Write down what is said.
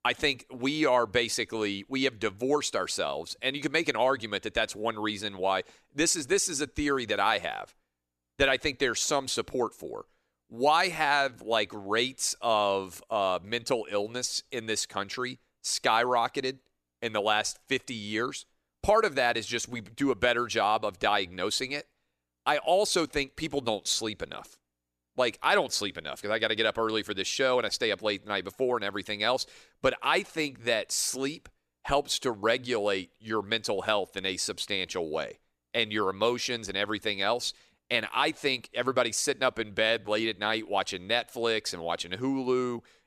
i think we are basically, we have divorced ourselves. and you can make an argument that that's one reason why, this is, this is a theory that i have, that i think there's some support for, why have like rates of uh, mental illness in this country? Skyrocketed in the last 50 years. Part of that is just we do a better job of diagnosing it. I also think people don't sleep enough. Like, I don't sleep enough because I got to get up early for this show and I stay up late the night before and everything else. But I think that sleep helps to regulate your mental health in a substantial way and your emotions and everything else. And I think everybody's sitting up in bed late at night watching Netflix and watching Hulu